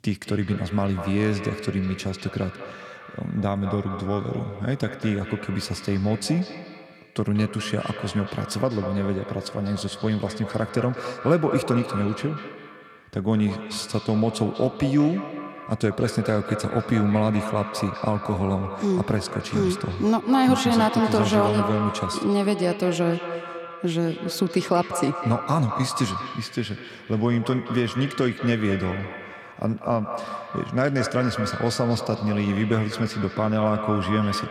tých, ktorí by nás mali viesť a ktorým my častokrát dáme do rúk dôveru. Hej? tak tí, ako keby sa z tej moci, ktorú netušia, ako s ňou pracovať, lebo nevedia pracovať ani so svojím vlastným charakterom, lebo ich to nikto neučil, tak oni sa tou mocou opijú a to je presne tak, keď sa opijú mladí chlapci alkoholom a preskočí im mm. z toho. No, najhoršie no je no, na tom že oni veľmi často. nevedia to, že, že sú tí chlapci. No áno, isté, že. Lebo im to, vieš, nikto ich neviedol. A, a vieš, na jednej strane sme sa osamostatnili, vybehli sme si do panelákov, žijeme si